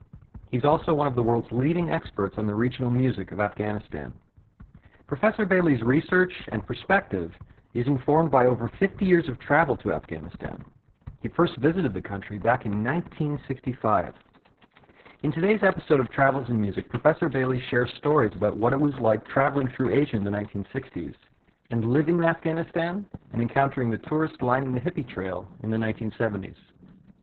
He's also one of the world's leading experts on the regional music of Afghanistan. Professor Bailey's research and perspective is informed by over 50 years of travel to Afghanistan. He first visited the country back in 1965 in today's episode of travels and music professor bailey shares stories about what it was like traveling through asia in the 1960s and living in afghanistan and encountering the tourists lining the hippie trail in the 1970s